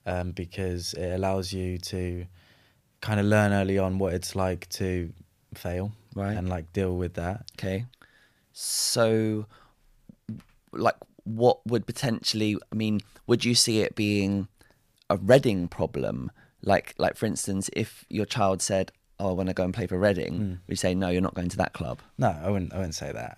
because it allows you to kind of learn early on what it's like to fail, right? And like deal with that. Okay. So, like, what would potentially? I mean, would you see it being a reading problem? Like, like for instance, if your child said. Oh, when I want to go and play for Reading, mm. we say no, you're not going to that club. No, I wouldn't. I wouldn't say that.